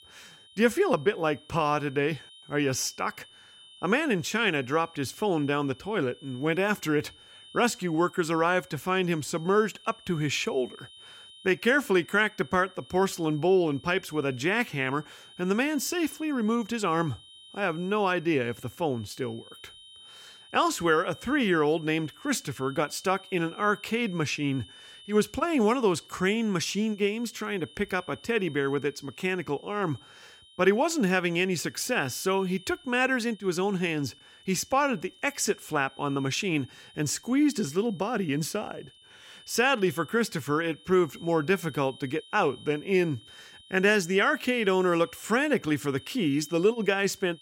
Do you feel a bit like Pa today? Are you stuck? A man in China dropped his phone down the toilet and went after it. Rescue workers arrived to find him submerged up to his shoulder. They carefully cracked apart the porcelain bowl and pipes with a jackhammer, and the man safely removed his arm. I have no idea if the phone still worked. Elsewhere, a three year old named Christopher got stuck in an arcade machine. He was playing one of those crane machine games, trying to pick up a teddy bear with its mechanical arm. But he wasn't having any success, so he took matters into his own hands. He spotted the exit flap on the machine and squeezed his little body inside. Sadly for Christopher, it proved more difficult to get out than in. And as the arcade owner looked frantically for the keys, the little guy spent